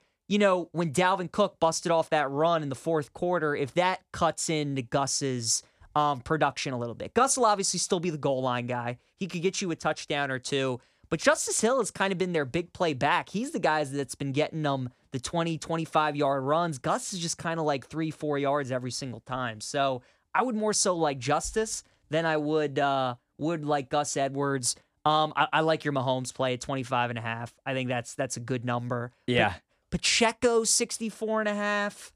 you know, when Dalvin Cook busted off that run in the fourth quarter, if that cuts into Gus's um, production a little bit. Gus will obviously still be the goal line guy, he could get you a touchdown or two but justice hill has kind of been their big play back he's the guy that's been getting them um, the 20 25 yard runs gus is just kind of like three four yards every single time so i would more so like justice than i would uh, would like gus edwards um, I, I like your mahomes play at 25 and a half i think that's, that's a good number yeah P- pacheco 64 and a half